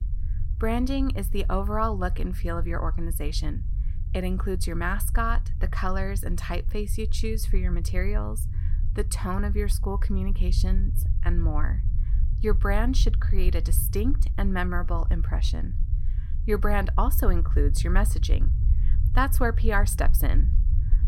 Branding is the overall look and feel of your organization. It includes your mascot, the colors and typeface you choose for your materials, the tone of your school communications, and more. Your brand should create a distinct and memorable impression. Your brand also includes your messaging. That's where PR steps in.